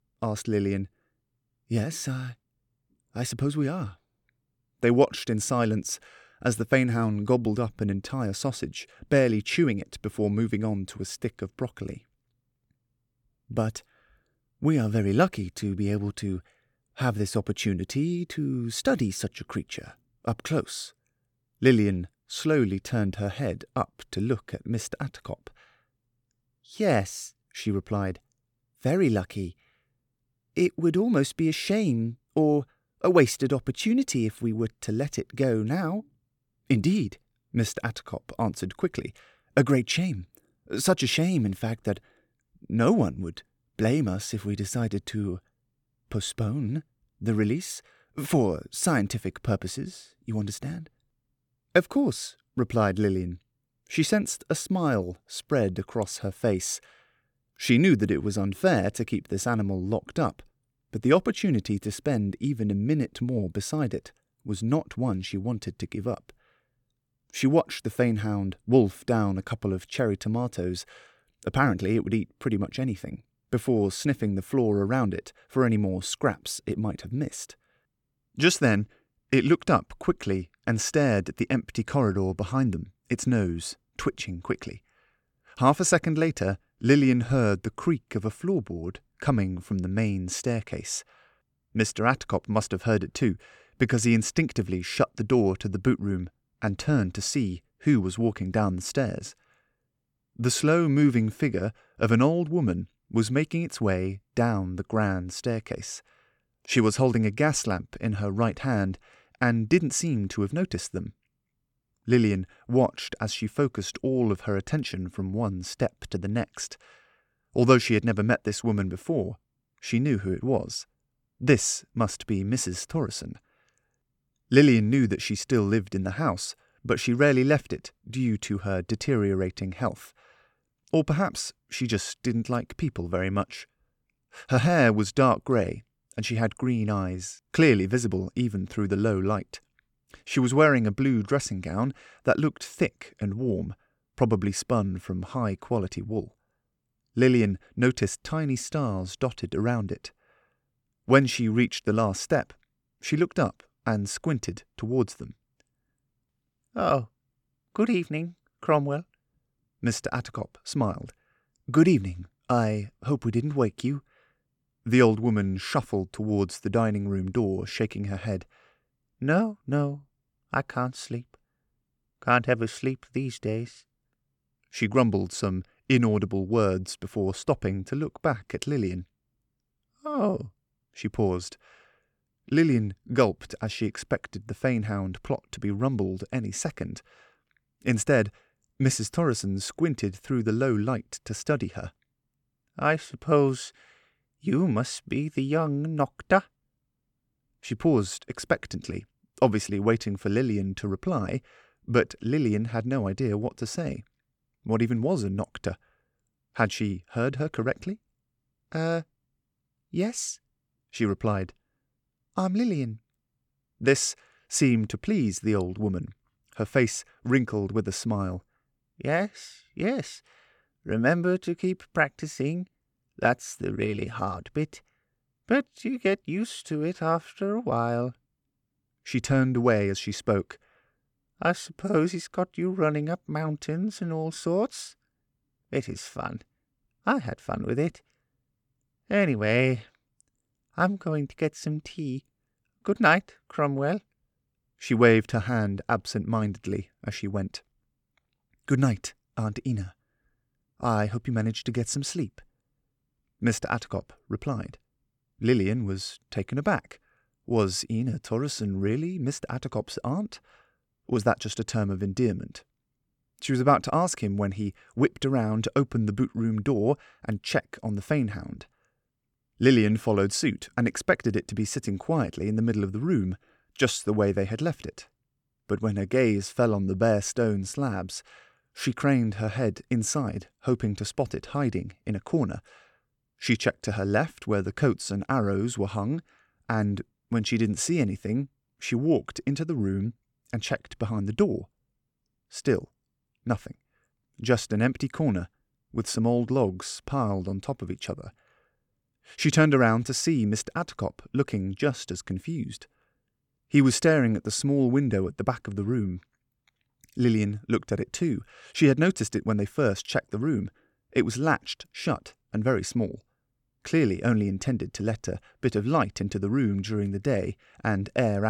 asked lillian yes i uh, i suppose we are. they watched in silence as the fanehound gobbled up an entire sausage barely chewing it before moving on to a stick of broccoli but we are very lucky to be able to have this opportunity to study such a creature up close lillian slowly turned her head up to look at mister. Yes, she replied. Very lucky. It would almost be a shame or a wasted opportunity if we were to let it go now. Indeed, Mister Atkop answered quickly. A great shame. Such a shame, in fact, that no one would blame us if we decided to postpone the release for scientific purposes. You understand? Of course, replied Lillian. She sensed a smile spread across her face. She knew that it was unfair to keep this animal locked up, but the opportunity to spend even a minute more beside it was not one she wanted to give up. She watched the fane wolf down a couple of cherry tomatoes. Apparently it would eat pretty much anything before sniffing the floor around it for any more scraps it might have missed. Just then, it looked up quickly and stared at the empty corridor behind them. Its nose, twitching quickly. Half a second later, Lillian heard the creak of a floorboard coming from the main staircase. Mr. Attercop must have heard it too, because he instinctively shut the door to the boot room and turned to see who was walking down the stairs. The slow moving figure of an old woman was making its way down the grand staircase. She was holding a gas lamp in her right hand and didn't seem to have noticed them. Lillian watched as she focused all of her attention from one step to the next. Although she had never met this woman before, she knew who it was. This must be Mrs. Thorison. Lillian knew that she still lived in the house, but she rarely left it due to her deteriorating health. Or perhaps she just didn't like people very much. Her hair was dark grey, and she had green eyes, clearly visible even through the low light. She was wearing a blue dressing gown that looked thick and warm, probably spun from high quality wool. Lillian noticed tiny stars dotted around it. When she reached the last step, she looked up and squinted towards them. Oh Good evening, Cromwell. mister Atticop smiled. Good evening. I hope we didn't wake you. The old woman shuffled towards the dining room door, shaking her head, no, no, I can't sleep. Can't ever sleep these days." She grumbled some inaudible words before stopping to look back at Lilian. "Oh!" She paused. Lilian gulped as she expected the Fanehound plot to be rumbled any second. Instead, Mrs. Torreson squinted through the low light to study her. "I suppose you must be the young Nocta?" She paused expectantly, obviously waiting for Lillian to reply, but Lillian had no idea what to say. What even was a Nocta? Had she heard her correctly? "'Er, uh, yes,' she replied. "'I'm Lillian.' This seemed to please the old woman. Her face wrinkled with a smile. "'Yes, yes. Remember to keep practising. That's the really hard bit.' but you get used to it after a while she turned away as she spoke i suppose he's got you running up mountains and all sorts it is fun i had fun with it. anyway i'm going to get some tea good night cromwell she waved her hand absent mindedly as she went good night aunt ina i hope you managed to get some sleep mister attercop replied. Lillian was taken aback. Was Ina Torreson really Mr. Attercop's aunt? Or was that just a term of endearment? She was about to ask him when he whipped around to open the boot room door and check on the fane hound. Lillian followed suit and expected it to be sitting quietly in the middle of the room, just the way they had left it. But when her gaze fell on the bare stone slabs, she craned her head inside, hoping to spot it hiding in a corner. She checked to her left where the coats and arrows were hung, and, when she didn't see anything, she walked into the room and checked behind the door. Still, nothing, just an empty corner, with some old logs piled on top of each other. She turned around to see Mr. Atkop, looking just as confused. He was staring at the small window at the back of the room. Lillian looked at it too. She had noticed it when they first checked the room. It was latched shut and very small. Clearly, only intended to let a bit of light into the room during the day and air